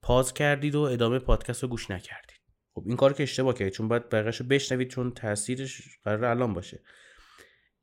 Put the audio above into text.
پاز کردید و ادامه پادکست رو گوش نکردید خب این کار که اشتباه کردید چون باید بقیهش بشنوید چون تاثیرش قرار الان باشه